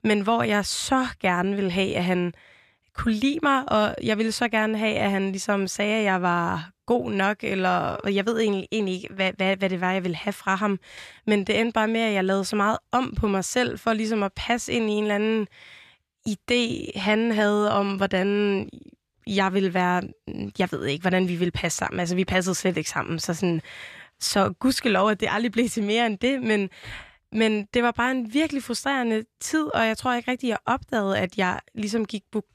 Men hvor jeg så gerne ville have, at han kunne lide mig, og jeg ville så gerne have, at han ligesom sagde, at jeg var god nok, eller jeg ved egentlig, egentlig ikke, hvad, hvad, hvad det var, jeg ville have fra ham. Men det endte bare med, at jeg lavede så meget om på mig selv, for ligesom at passe ind i en eller anden idé, han havde om, hvordan jeg ville være. Jeg ved ikke, hvordan vi ville passe sammen. Altså, vi passede slet ikke sammen. Så, sådan, så gudskelov, at det aldrig blev til mere end det, men... Men det var bare en virkelig frustrerende tid, og jeg tror jeg ikke rigtig, jeg opdagede, at jeg ligesom gik på